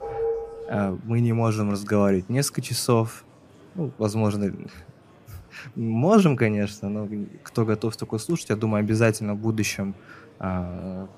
мы не можем разговаривать несколько часов. Ну, возможно Можем, конечно, но кто готов такой слушать, я думаю, обязательно в будущем